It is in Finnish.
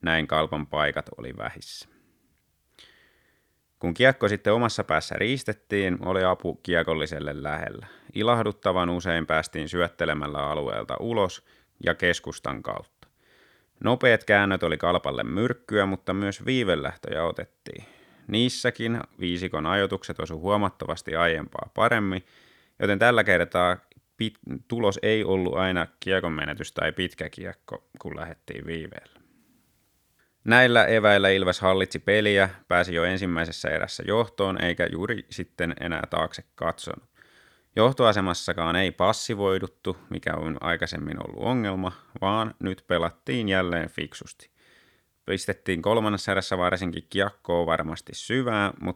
näin kalpan paikat oli vähissä. Kun kiekko sitten omassa päässä riistettiin, oli apu kiekolliselle lähellä. Ilahduttavan usein päästiin syöttelemällä alueelta ulos ja keskustan kautta. Nopeat käännöt oli kalpalle myrkkyä, mutta myös viivelähtöjä otettiin. Niissäkin viisikon ajoitukset osuivat huomattavasti aiempaa paremmin, joten tällä kertaa pit- tulos ei ollut aina kiekon menetys tai pitkä kiekko, kun lähdettiin viiveellä. Näillä eväillä Ilves hallitsi peliä, pääsi jo ensimmäisessä erässä johtoon, eikä juuri sitten enää taakse katsonut. Johtoasemassakaan ei passivoiduttu, mikä on aikaisemmin ollut ongelma, vaan nyt pelattiin jälleen fiksusti. Pistettiin kolmannessa erässä varsinkin kiekkoa varmasti syvään,